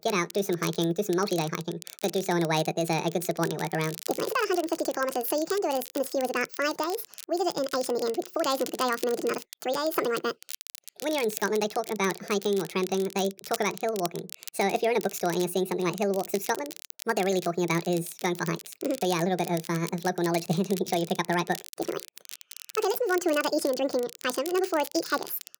get out, do some hiking, do some multi day hiking, but do so in a way that there's a, a good support network around. Definitely. It's about 152 kilometers. So you can do it as, in as few as about five days. We did it in eight in the end. We did four days and we took a day off and then we did another three days, something like that. When you're in Scotland, they talk about hiking or tramping. They talk about hill walking. So, if you're in a bookstore and you're seeing something like Hill Walks of Scotland, what they're really talking about is going for hikes. Mm-hmm. So, yeah, a little bit of, uh, of local knowledge there to make sure you pick up the right book. Definitely. Okay, let's move on to another eating and drinking item. Number four is Eat Haggis.